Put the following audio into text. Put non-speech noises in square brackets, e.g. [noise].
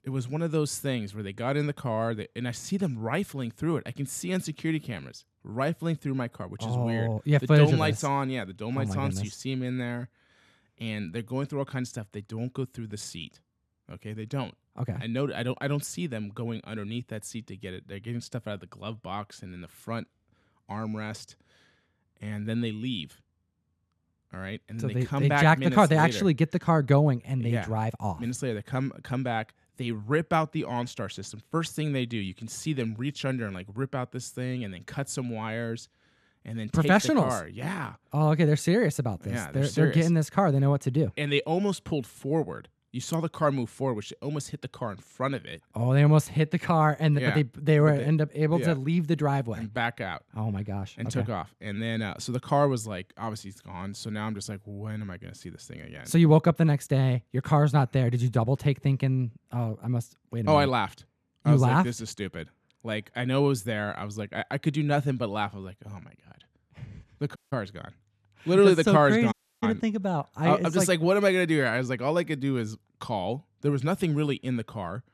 was one of those things where they got in the car, they, and I see them rifling through it. I can see on security cameras rifling through my car, which oh, is weird. Yeah, the dome lights the on. Yeah, the dome oh lights on. Goodness. So you see them in there, and they're going through all kinds of stuff. They don't go through the seat. Okay, they don't. Okay. I know. I don't. I don't see them going underneath that seat to get it. They're getting stuff out of the glove box and in the front armrest, and then they leave. All right. And so then they, they come. They back jack the car. They later. actually get the car going and they yeah. drive off. Minutes later, they come. Come back. They rip out the OnStar system first thing they do. You can see them reach under and like rip out this thing and then cut some wires, and then Professionals. Take the car. Yeah. Oh, okay. They're serious about this. Yeah, they're, they're, serious. they're getting this car. They know what to do. And they almost pulled forward. You saw the car move forward, which almost hit the car in front of it. Oh, they almost hit the car, and the, yeah, they, they were but they, end up able yeah. to leave the driveway and back out. Oh my gosh! And okay. took off, and then uh, so the car was like, obviously it's gone. So now I'm just like, when am I going to see this thing again? So you woke up the next day, your car's not there. Did you double take, thinking, oh, I must wait? A oh, minute. I laughed. I you was laughed? like, this is stupid. Like I know it was there. I was like, I, I could do nothing but laugh. I was like, oh my god, [laughs] the car's gone. Literally, That's the so car's crazy gone. To think about. I was just like, like, what am I going to do here? I was like, all I could do is. Call. There was nothing really in the car.